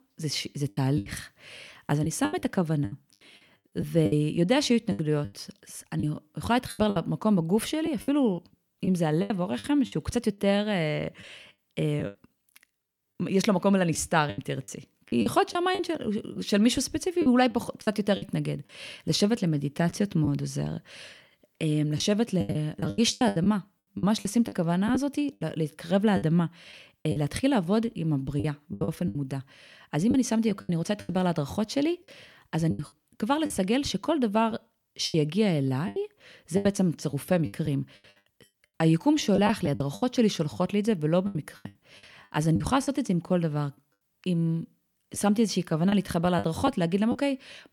זה, זה תהליך. אז אני שמה את הכוונה, ויודע שיהיו התנגדויות, אני יכולה להתחבר למקום בגוף שלי, אפילו אם זה הלב או רחם, שהוא קצת יותר, אה, אה, יש לו מקום לנסתר, אם תרצי. כי יכול להיות שהמיינד של, של מישהו ספציפי הוא אולי פח, קצת יותר יתנגד. לשבת למדיטציות מאוד עוזר. לשבת, להרגיש את האדמה. ממש לשים את הכוונה הזאת, להתקרב לאדמה. להתחיל לעבוד עם הבריאה באופן מודע. אז אם אני שמתי, אוקיי, אני רוצה להתחבר להדרכות שלי, אז אני כבר לסגל שכל דבר שיגיע אליי, זה בעצם צירופי מקרים. היקום שולח לי, הדרכות שלי שולחות לי את זה, ולא במקרה. אז אני יכולה לעשות את זה עם כל דבר. אם... עם... שמתי איזושהי כוונה להתחבר להדרכות, להגיד להם, אוקיי, okay,